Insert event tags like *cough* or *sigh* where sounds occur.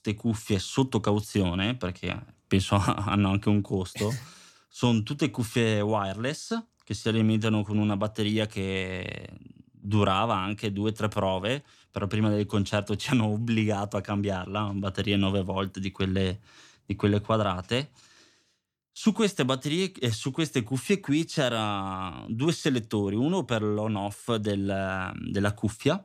cuffie sotto cauzione, perché penso hanno anche un costo, *ride* sono tutte cuffie wireless che si alimentano con una batteria che durava anche due o tre prove. però prima del concerto ci hanno obbligato a cambiarla: una batteria 9 volte di, di quelle quadrate. Su queste batterie e eh, su queste cuffie qui c'erano due selettori, uno per l'on-off del, della cuffia